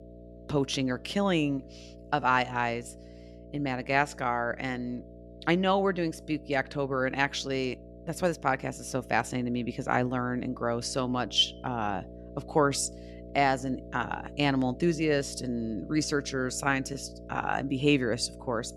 poaching or killing of eyes in madagascar and i know we're doing spooky october and actually that's why this podcast is so fascinating to me because i learn and grow so much uh, of course as an uh, animal enthusiast and researcher scientist uh, and behaviorist of course